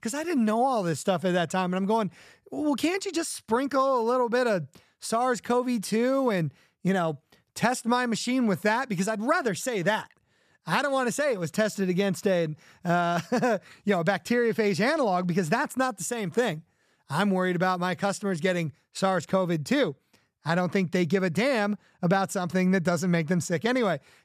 i didn't know all this stuff at that time and i'm going well can't you just sprinkle a little bit of sars-cov-2 and you know test my machine with that because i'd rather say that i don't want to say it was tested against a uh, you know a bacteriophage analog because that's not the same thing i'm worried about my customers getting sars-cov-2 I don't think they give a damn about something that doesn't make them sick anyway.